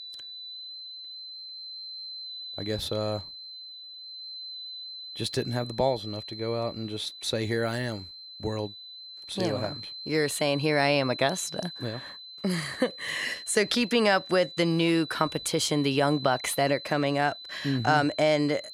I guess, uh, just didn't have the balls enough to go out and just say, Here I am, world, see yeah. what happens. You're saying, Here I am, Augusta. Yeah. so, keeping up with the new competition, the young bucks that are coming up, mm-hmm. um, and